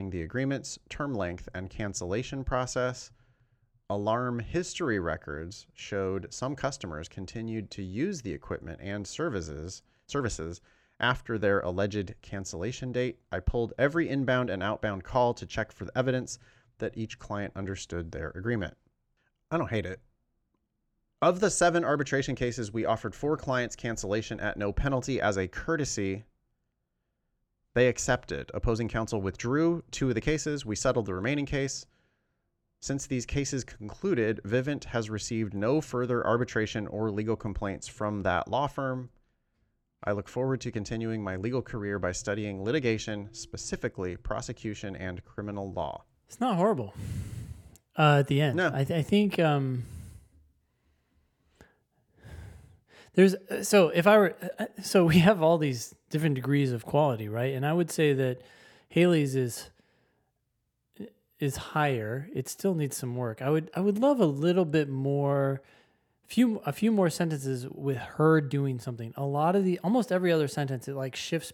the agreement's term length and cancellation process. Alarm history records showed some customers continued to use the equipment and services services after their alleged cancellation date. I pulled every inbound and outbound call to check for the evidence that each client understood their agreement. I don't hate it. Of the seven arbitration cases, we offered four clients cancellation at no penalty as a courtesy. They accepted. Opposing counsel withdrew two of the cases. We settled the remaining case. Since these cases concluded, Vivant has received no further arbitration or legal complaints from that law firm. I look forward to continuing my legal career by studying litigation, specifically prosecution and criminal law. It's not horrible. Uh, at the end, no. I, th- I think um, there's so if I were so we have all these different degrees of quality, right? And I would say that Haley's is is higher. It still needs some work. I would I would love a little bit more, a few a few more sentences with her doing something. A lot of the almost every other sentence, it like shifts